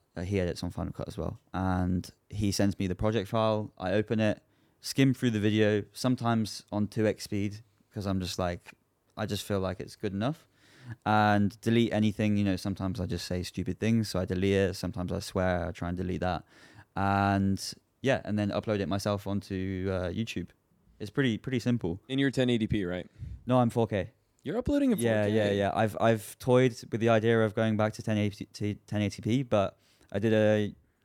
Uh, he edits on Final Cut as well. And he sends me the project file. I open it, skim through the video, sometimes on 2x speed because I'm just like i just feel like it's good enough and delete anything you know sometimes i just say stupid things so i delete it sometimes i swear i try and delete that and yeah and then upload it myself onto uh, youtube it's pretty pretty simple in your 1080p right no i'm 4k you're uploading a yeah, k yeah yeah yeah I've, I've toyed with the idea of going back to 1080p, 1080p but i did a